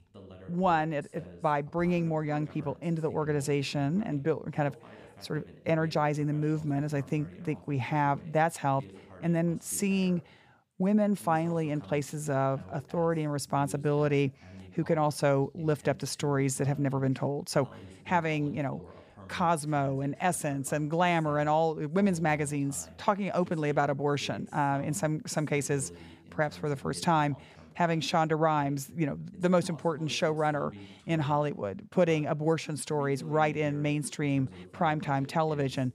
one, it, it, by bringing more young people into the organization and built, kind of sort of energizing the movement, as I think think we have, that's helped. And then seeing women finally in places of authority and responsibility. Who can also lift up the stories that have never been told? So, having you know, Cosmo and Essence and Glamour and all women's magazines talking openly about abortion uh, in some some cases, perhaps for the first time. Having Shonda Rhimes, you know, the most important showrunner in Hollywood, putting abortion stories right in mainstream primetime television.